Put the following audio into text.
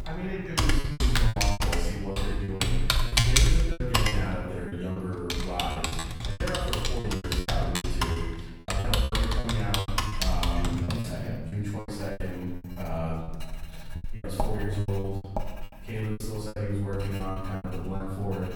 I mean it, it was it was remarkable to see what they're doing the flavors that they're getting out of their younger rye, and they're up to a four year as Scott alluded to uh, they have a bourbon coming out um, June 22nd June 22nd uh, you know it's four years old Caleb still said he was working on kind of the blend for it